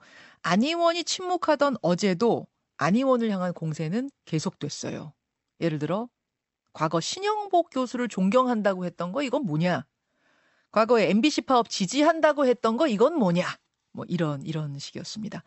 안 의원이 침묵하던 어제도 안 의원을 향한 공세는 계속됐어요. 예를 들어 과거 신영복 교수를 존경한다고 했던 거 이건 뭐냐? 과거에 MBC 파업 지지한다고 했던 거 이건 뭐냐? 뭐 이런 이런 식이었습니다.